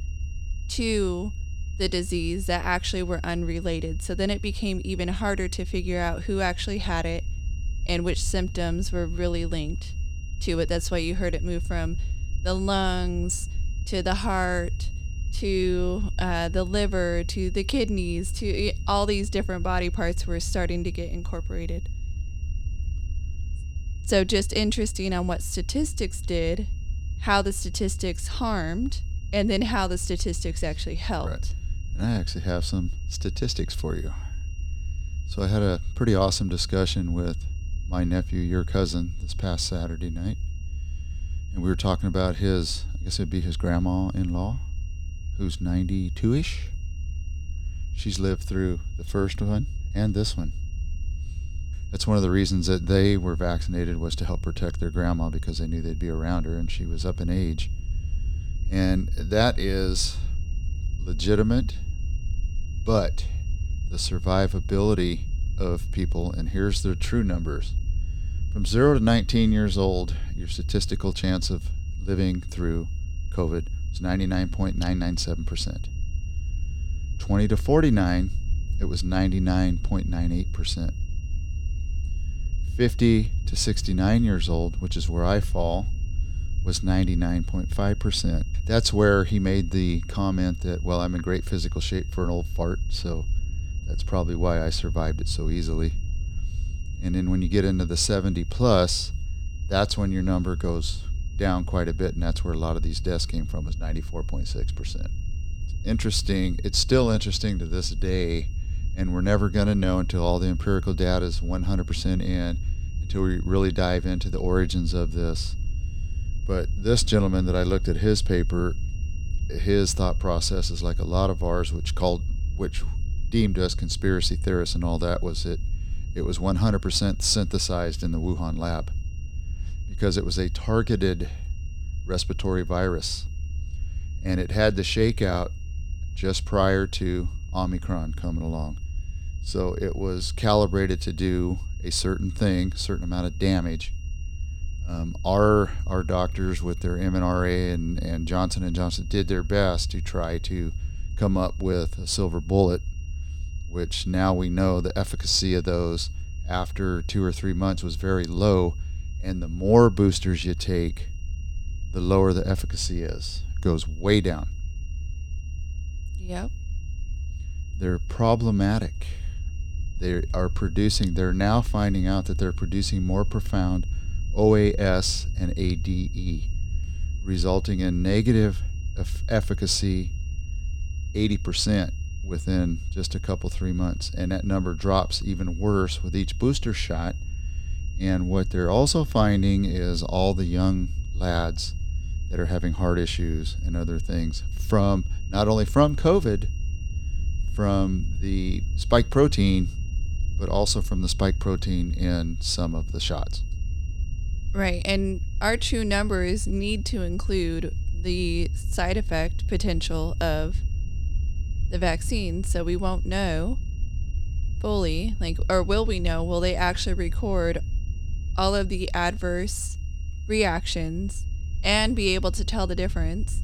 to the disease that actually were unrelated. So then it became even harder to figure out who actually had it and which symptoms were really linked to it. That's why you heard it move from the lungs to the heart. To uh, the liver, to the kidneys, to all these different body parts were starting to get incorporated. So, just interesting on what statistics did, how the statistics harmed, and then how the statistics actually helped. Right. And I actually have some statistics for you. So, I had a pretty awesome discussion with my nephew, your cousin, this past Saturday night. And we were talking about his, I guess it'd be his grandma in law who's 92-ish she's lived through the first one and this one that's one of the reasons that they were vaccinated was to help protect their grandma because they knew they'd be around her and she was up in age and that is legitimate but the survivability of people and here's the true numbers from 0 to 19 years old your statistical chance of living through covid 99.997%. 20 to 49, it was 99.98%. 50 to 69 years old, which is where I fall, was 99.5%. That's where he made the comment that, well, I'm in great physical shape for an old fart, so that's probably why I survived it so easily. And then when you get into the 70 plus, that's when your number goes. Down quite a bit, and that's where a lot of these deaths came from, was 94.6%. It's interesting, it's still interesting to this day, and we're never gonna know until all the empirical data is one hundred percent in, until we really dive into the origins of this. But this gentleman that I looked at his paper, his thought process is like a lot of ours, which called which deemed us conspiracy theorists and all that was it, it was one hundred percent synthesized in the Wuhan lab. Because it was a targeted respiratory virus, and it had the shakeout just prior to Omicron coming along, so it was calibrated to do a certain thing, certain amount of damage. Um, our our doctors with their MNRA and and Johnson and Johnson did their best to try to come up with a silver bullet, which now we know the efficacy of those after two or three months was very low. And the more boosters you take, the lower the efficacy is. It goes way down. Yep. They're problematic. They are producing, they're now finding out that they're producing more profound OAS and ADE, resulting in negative ef- efficacy 80% within just a couple, three months. And that number drops even worse with each booster shot. And what they're also finding is all the young lads that are having heart issues and other things from not only from COVID, from the spike protein, but also from the spike protein in some of the shots. Right. And our true numbers need to include the side effect potential of the vaccine. So we won't know fully, like or will we know, will they actually record all of the adverse reactions and be able to tell the difference